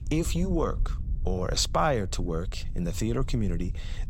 If you work or aspire to work in the theater community,